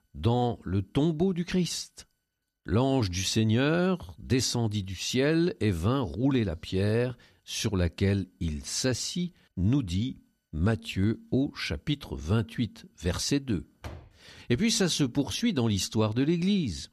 dans le tombeau du Christ. L'ange du Seigneur descendit du ciel et vint rouler la pierre sur laquelle il s'assit, nous dit. Matthieu au chapitre 28, verset 2. Et puis ça se poursuit dans l'histoire de l'Église.